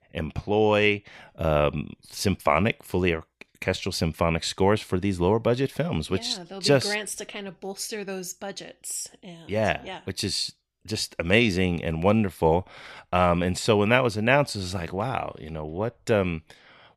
employ um, symphonic, fully or orchestral symphonic scores for these lower budget films, which yeah, there'll be just, grants to kind of bolster those budgets. And, yeah, yeah, which is just amazing and wonderful. Um, and so when that was announced, it was like, wow, you know what? Um,